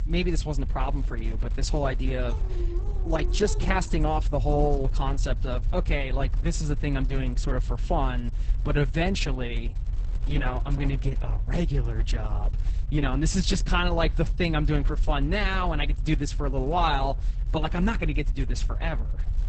maybe this wasn't a problem for you but this whole idea of like just casting off the whole concept of okay like this is a thing I'm doing sort of for fun but eventually you know I'm going to get a regular job you know and this is just kind of like the thing I'm doing for fun now and I get to do this for a little while but like I'm not going to get to do this forever